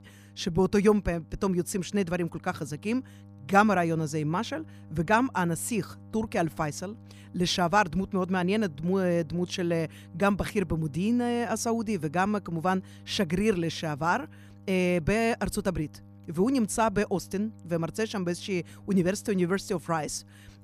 שבאותו יום פתאום יוצאים שני דברים כל כך חזקים, גם הרעיון הזה עם משל, וגם הנסיך טורקי אל-פייסל, לשעבר דמות מאוד מעניינת, דמות של גם בכיר במודיעין הסעודי, וגם כמובן שגריר לשעבר בארצות הברית. והוא נמצא באוסטין, ומרצה שם באיזושהי אוניברסיטה, אוניברסיטה אוף רייס.